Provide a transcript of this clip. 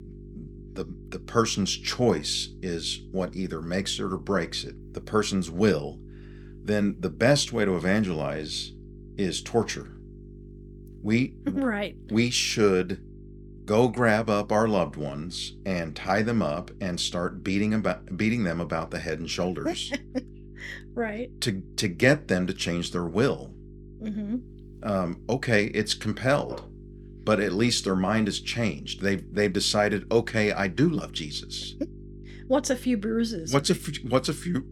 the, the person's choice is what either makes it or breaks it the person's will then the best way to evangelize is torture. We right. we should go grab up our loved ones and tie them up and start beating about beating them about the head and shoulders, right? To, to get them to change their will. Mm-hmm. Um, okay, it's compelled, but at least their mind has changed. They they've decided. Okay, I do love Jesus. What's a few bruises? What's a f-